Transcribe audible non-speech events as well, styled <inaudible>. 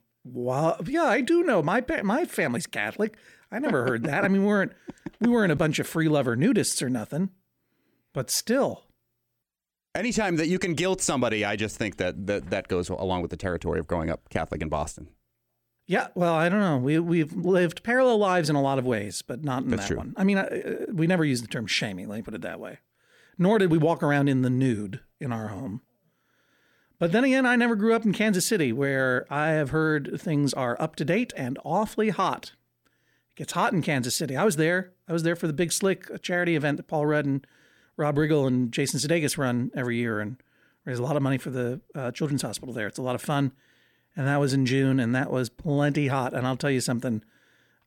Mm, well, yeah, I do know my my family's Catholic. I never <laughs> heard that. I mean, we weren't we weren't a bunch of free lover nudists or nothing, but still. Anytime that you can guilt somebody, I just think that that, that goes along with the territory of growing up Catholic in Boston. Yeah, well, I don't know. We, we've we lived parallel lives in a lot of ways, but not in That's that true. one. I mean, I, we never use the term shamey. Let me put it that way. Nor did we walk around in the nude in our home. But then again, I never grew up in Kansas City, where I have heard things are up to date and awfully hot. It gets hot in Kansas City. I was there. I was there for the Big Slick, a charity event that Paul Rudd and Rob Riggle and Jason Sudeikis run every year and raise a lot of money for the uh, Children's Hospital there. It's a lot of fun. And that was in June, and that was plenty hot. And I'll tell you something